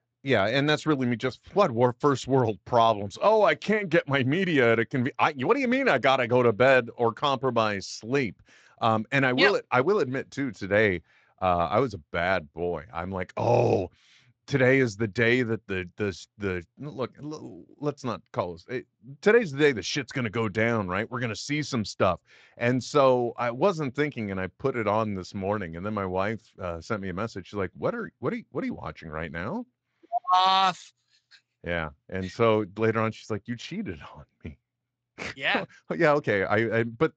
yeah, and that's really me. Just what were first world problems? Oh, I can't get my media to, a conve- I What do you mean? I gotta go to bed or compromise sleep? Um, and I will. Yeah. I will admit too. Today, uh, I was a bad boy. I'm like, oh, today is the day that the the the look. Let's not call this. It, today's the day the shit's gonna go down. Right, we're gonna see some stuff. And so I wasn't thinking, and I put it on this morning. And then my wife uh, sent me a message She's like, "What are what are what are you watching right now?" Off. Yeah. And so later on she's like, You cheated on me. Yeah. yeah, okay. I, I but